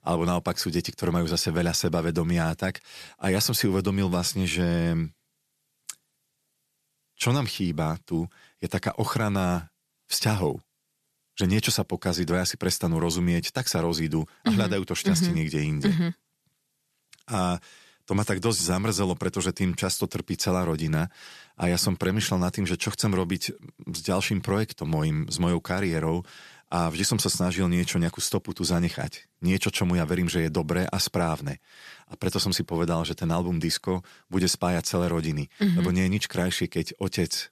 alebo naopak sú deti, ktoré majú zase veľa sebavedomia a tak. A ja som si uvedomil vlastne, že... Čo nám chýba tu, je taká ochrana vzťahov. Že niečo sa pokazí, dvoja si prestanú rozumieť, tak sa rozídu a mm-hmm. hľadajú to šťastie mm-hmm. niekde inde. Mm-hmm. A to ma tak dosť zamrzelo, pretože tým často trpí celá rodina. A ja som premyšľal nad tým, že čo chcem robiť s ďalším projektom mojim, s mojou kariérou. A vždy som sa snažil niečo, nejakú stopu tu zanechať. Niečo, čomu ja verím, že je dobré a správne. A preto som si povedal, že ten album Disco bude spájať celé rodiny. Mm-hmm. Lebo nie je nič krajšie, keď otec,